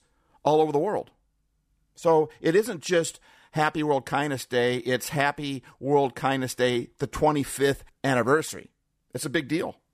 all over the world. So it isn't just Happy World Kindness Day, it's Happy World Kindness Day, the 25th anniversary. It's a big deal.